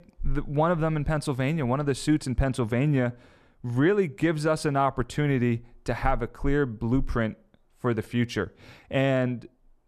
that one of them in Pennsylvania, one of the suits in Pennsylvania, really gives us an opportunity to have a clear blueprint for the future. And